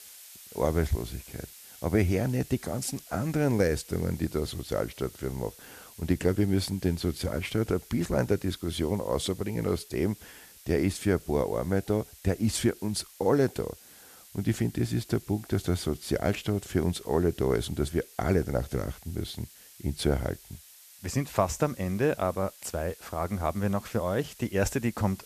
Arbeitslosigkeit. Aber her nicht die ganzen anderen Leistungen, die der Sozialstaat für ihn macht. Und ich glaube, wir müssen den Sozialstaat ein bisschen in der Diskussion außerbringen, aus dem, der ist für ein paar Arme da, der ist für uns alle da. Und ich finde, das ist der Punkt, dass der Sozialstaat für uns alle da ist und dass wir alle danach trachten müssen, ihn zu erhalten. Wir sind fast am Ende, aber zwei Fragen haben wir noch für euch. Die erste, die kommt